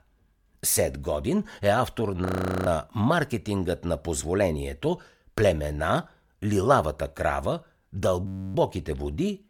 Сет Годин е автор на «Маркетингът на позволението», «Племена», «Лилавата крава», «Дълбоките води»